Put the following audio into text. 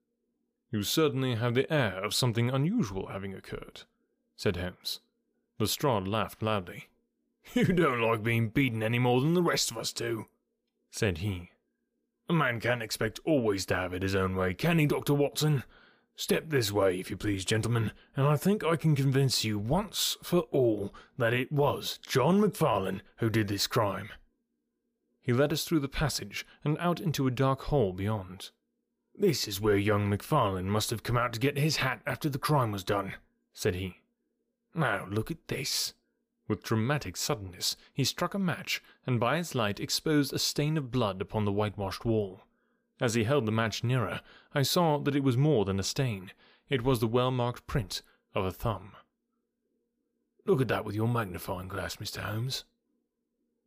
You certainly have the air of something unusual having occurred, said Holmes. Lestrade laughed loudly. You don't like being beaten any more than the rest of us do, said he. A man can't expect always to have it his own way, can he, Dr. Watson? Step this way, if you please, gentlemen, and I think I can convince you once for all that it was John MacFarlane who did this crime. He led us through the passage and out into a dark hall beyond. This is where young MacFarlane must have come out to get his hat after the crime was done, said he. Now look at this. With dramatic suddenness, he struck a match and by its light exposed a stain of blood upon the whitewashed wall. As he held the match nearer, I saw that it was more than a stain; it was the well-marked print of a thumb. Look at that with your magnifying glass, Mister Holmes.